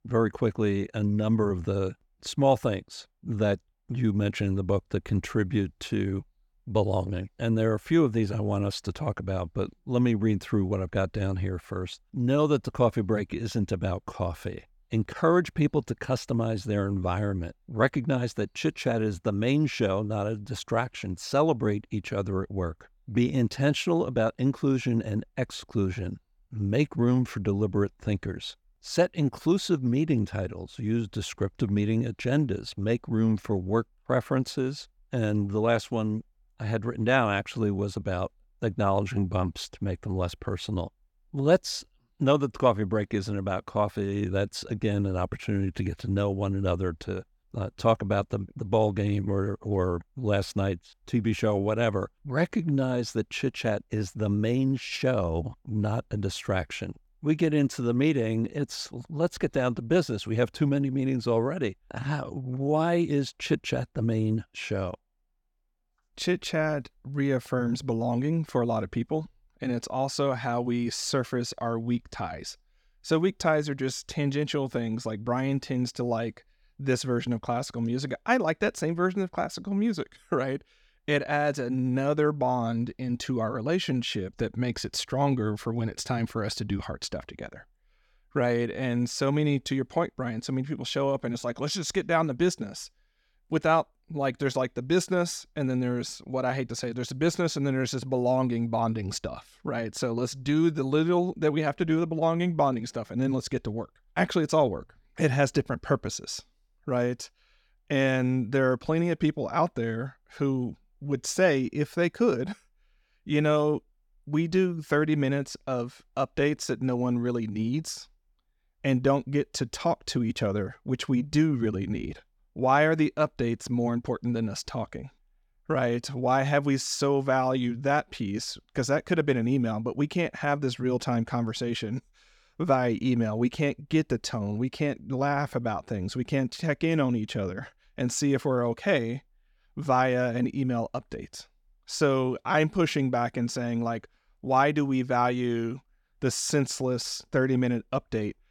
very quickly a number of the small things that you mentioned in the book that contribute to belonging. And there are a few of these I want us to talk about, but let me read through what I've got down here first. Know that the coffee break isn't about coffee. Encourage people to customize their environment. Recognize that chit chat is the main show, not a distraction. Celebrate each other at work. Be intentional about inclusion and exclusion make room for deliberate thinkers set inclusive meeting titles use descriptive meeting agendas make room for work preferences and the last one i had written down actually was about acknowledging bumps to make them less personal let's know that the coffee break isn't about coffee that's again an opportunity to get to know one another to uh, talk about the the ball game or or last night's TV show, whatever. Recognize that chit chat is the main show, not a distraction. We get into the meeting. It's let's get down to business. We have too many meetings already. Uh, why is chit chat the main show? Chit chat reaffirms belonging for a lot of people, and it's also how we surface our weak ties. So weak ties are just tangential things. Like Brian tends to like. This version of classical music. I like that same version of classical music, right? It adds another bond into our relationship that makes it stronger for when it's time for us to do hard stuff together, right? And so many, to your point, Brian, so many people show up and it's like, let's just get down to business without like, there's like the business and then there's what I hate to say, there's the business and then there's this belonging bonding stuff, right? So let's do the little that we have to do, the belonging bonding stuff, and then let's get to work. Actually, it's all work, it has different purposes. Right. And there are plenty of people out there who would say, if they could, you know, we do 30 minutes of updates that no one really needs and don't get to talk to each other, which we do really need. Why are the updates more important than us talking? Right. Why have we so valued that piece? Because that could have been an email, but we can't have this real time conversation. Via email, we can't get the tone. We can't laugh about things. We can't check in on each other and see if we're okay via an email update. So I'm pushing back and saying, like, why do we value the senseless 30 minute update